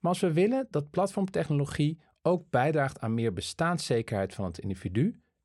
Maar als we willen dat platformtechnologie ook bijdraagt aan meer bestaanszekerheid van het individu